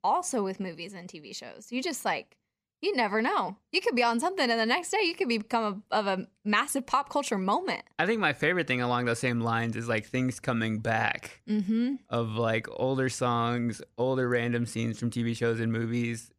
also with movies and TV shows, you just like you never know you could be on something and the next day you could become a, of a massive pop culture moment i think my favorite thing along those same lines is like things coming back mm-hmm. of like older songs older random scenes from tv shows and movies